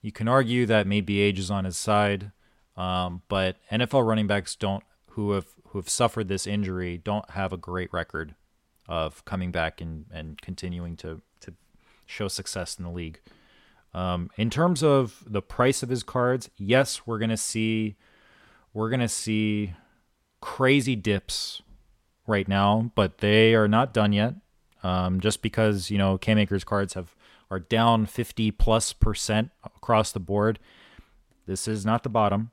you can argue that maybe age is on his side. Um, but NFL running backs don't who have who have suffered this injury don't have a great record of coming back and and continuing to to show success in the league. Um, in terms of the price of his cards, yes, we're gonna see. We're gonna see crazy dips right now, but they are not done yet. Um, just because you know, K Maker's cards have are down fifty plus percent across the board. This is not the bottom.